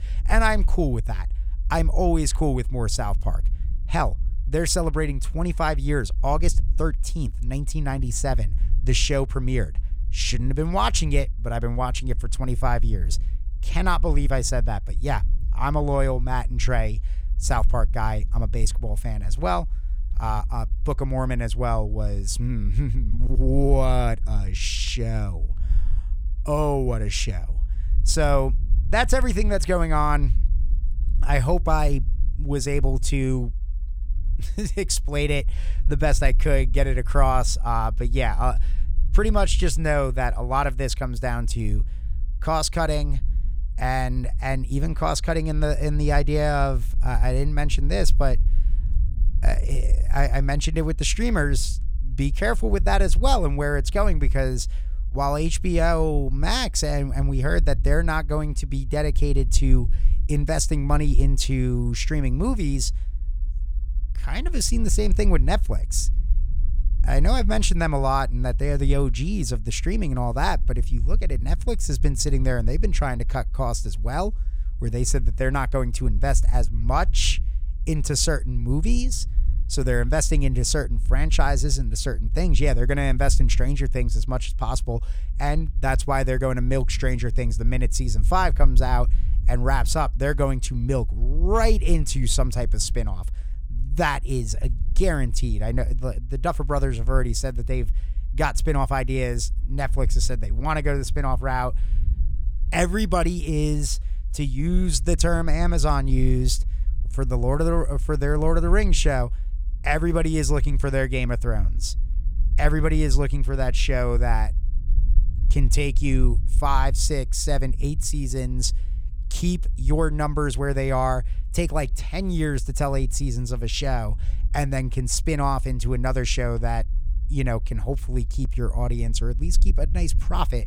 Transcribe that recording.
And I'm cool with that. I'm always cool with more South Park. Hell, they're celebrating 25 years. August 13th, 1997, the show premiered. Shouldn't have been watching it, but I've been watching it for 25 years. Cannot believe I said that, but yeah i'm a loyal matt and trey south park guy i'm a baseball fan as well uh, uh, book of mormon as well was hmm, what a show oh what a show so that's everything that's going on i hope i was able to explain it the best i could get it across uh, but yeah uh, pretty much just know that a lot of this comes down to cost cutting and and even cost cutting in the in the idea of uh, I didn't mention this, but I, I mentioned it with the streamers. Be careful with that as well and where it's going because while HBO Max and and we heard that they're not going to be dedicated to investing money into streaming movies, kind of has seen the same thing with Netflix. I know I've mentioned them a lot, and that they are the OGs of the streaming and all that. But if you look at it, Netflix has been sitting there, and they've been trying to cut costs as well. Where they said that they're not going to invest as much into certain movies, so they're investing into certain franchises, into certain things. Yeah, they're going to invest in Stranger Things as much as possible, and that's why they're going to milk Stranger Things the minute season five comes out and wraps up. They're going to milk right into some type of spinoff. That is a guaranteed. I know the Duffer Brothers have already said that they've got spinoff ideas. Netflix has said they want to go the spinoff route. Everybody is to use the term Amazon used for the Lord of the for their Lord of the Rings show. Everybody is looking for their Game of Thrones. Everybody is looking for that show that can take you five, six, seven, eight seasons. Keep your numbers where they are, take like 10 years to tell eight seasons of a show, and then can spin off into another show that, you know, can hopefully keep your audience or at least keep a nice profit